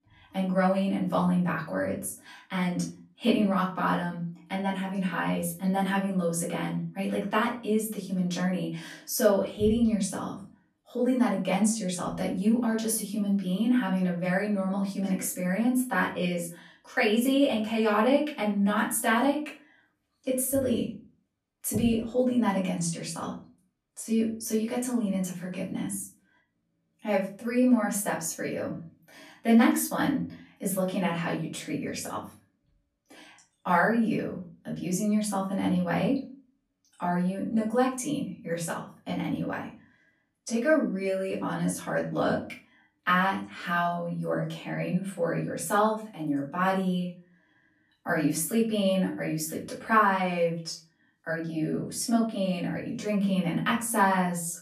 and growing and falling backwards, and hitting rock bottom and then having highs and then having lows again right like that is the human journey so hating yourself holding that against yourself that you are just a human being having a very normal human experience that is crazy and chaotic and not static it's silly to be holding that against yourself so you so you get to lean into forgiveness i have three more steps for you the next one is looking at how you treat yourself are you abusing yourself in any way? Are you neglecting yourself in any way? Take a really honest, hard look at how you're caring for yourself and your body. Are you sleeping? Are you sleep deprived? Are you smoking? Are you drinking in excess?